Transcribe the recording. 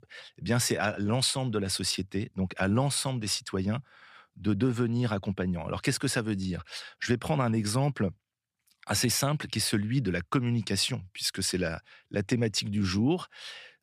eh bien c'est à l'ensemble de la société, donc à l'ensemble des citoyens, de devenir accompagnants. Alors qu'est-ce que ça veut dire Je vais prendre un exemple assez simple qui est celui de la communication, puisque c'est la, la thématique du jour, de,